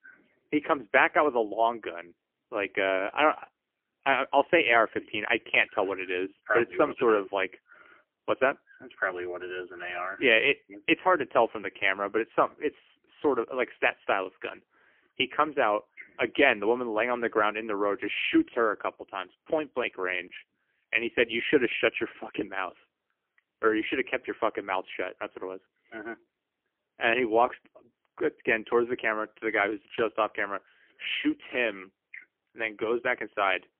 He comes back out with a long gun. Like, uh, I don't know. I'll say AR fifteen. I can't tell what it is, it's but it's some sort it of is. like, what's that? That's probably what it is an AR. Yeah, it yeah. it's hard to tell from the camera, but it's some it's sort of like that style of gun. He comes out again. The woman laying on the ground in the road just shoots her a couple times, point blank range. And he said, "You should have shut your fucking mouth," or "You should have kept your fucking mouth shut." That's what it was. Uh-huh. And he walks again towards the camera to the guy who's just off camera, shoots him. And then goes back inside